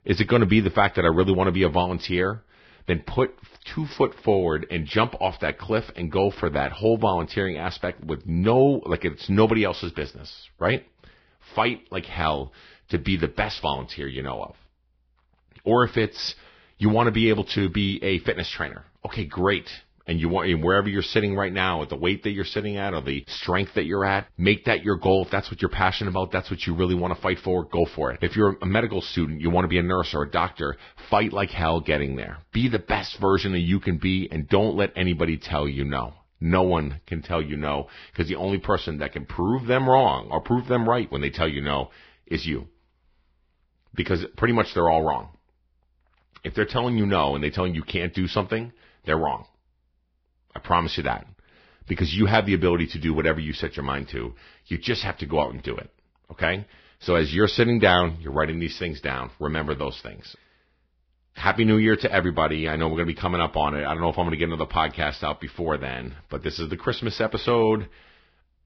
Is it going to be the fact that I really want to be a volunteer? Then put two foot forward and jump off that cliff and go for that whole volunteering aspect with no like it's nobody else's business, right? Fight like hell to be the best volunteer you know of. Or if it's you want to be able to be a fitness trainer. Okay, great. And you want, wherever you're sitting right now, with the weight that you're sitting at or the strength that you're at, make that your goal. If that's what you're passionate about, that's what you really want to fight for, go for it. If you're a medical student, you want to be a nurse or a doctor, fight like hell getting there. Be the best version that you can be and don't let anybody tell you no. No one can tell you no because the only person that can prove them wrong or prove them right when they tell you no is you. Because pretty much they're all wrong. If they're telling you no and they're telling you can't do something, they're wrong. I promise you that because you have the ability to do whatever you set your mind to. You just have to go out and do it. Okay. So, as you're sitting down, you're writing these things down. Remember those things. Happy New Year to everybody. I know we're going to be coming up on it. I don't know if I'm going to get another podcast out before then, but this is the Christmas episode,